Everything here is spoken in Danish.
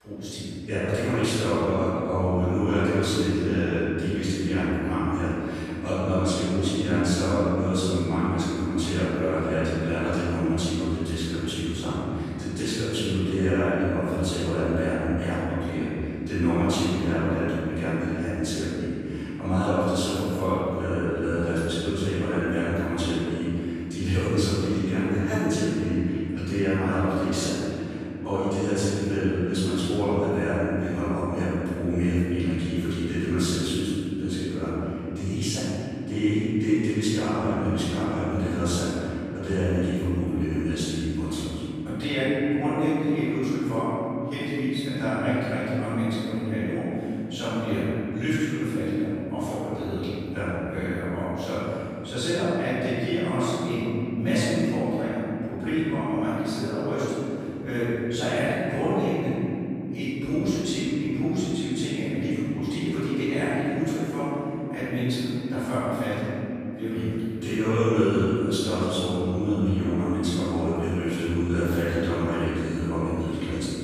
stiger. Ja, og det kan man ikke stoppe, og, og nu er det jo sådan et øh, delvist et hjerneprogram her. Og når man skal bruge sin hjerne, så noget, som mange mennesker kommer til at gøre, det er, at de blander det normative og det deskriptive sammen. Det deskriptive, det er en opfattelse af, hvordan verden er og bliver. Det normative, det er, hvordan du gerne vil have den til at blive. Og meget ofte så får folk øh, lavet deres beskrivelse af, hvordan verden kommer til at blive. De laver den som det, de gerne vil have den til at blive, og det er meget ofte ikke ikke sandt. Og i det her tilfælde, hvis man tror, at verden vil holde op med at bruge mere energi, fordi det er det, man selv synes, den skal gøre, det er ikke sandt. Det er ikke det, er ikke det vi skal arbejde med. Vi skal arbejde med det, der er sandt. Og der er energiforbruget bliver ved med at stige voldsomt. Og det er grundlæggende et udtryk for, heldigvis, at der er rigtig, rigtig mange mennesker på den her jord, som bliver løftet ud af fattigdom og får et bedre liv. Ja. Øh, og så, så selvom at det giver os en masse udfordringer, problemer, og man kan sidde og ryste, øh, så er det grundlæggende et positiv, en positiv ting, at energiforbruget stiger, fordi det er et udtryk for, at mennesker, der før var fattige, bliver rigere. Det er noget med at størrelsesorden 100 millioner mennesker om året bliver løftet ud af fattigdom og elendighed op i middelklassen.